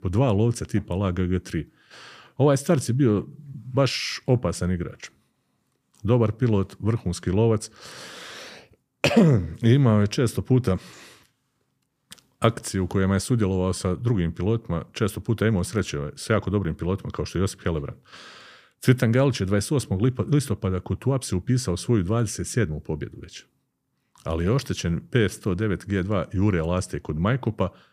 po dva lovca tipa LAGG3. Ovaj starc je bio baš opasan igrač. Dobar pilot, vrhunski lovac i imao je često puta akciju u kojima je sudjelovao sa drugim pilotima, često puta je imao sreće sa jako dobrim pilotima, kao što je Josip Helebran. Cvitan Galić je 28. listopada kod Tuapse upisao svoju 27. pobjedu već. Ali je oštećen 509 G2 i ure laste kod Majkopa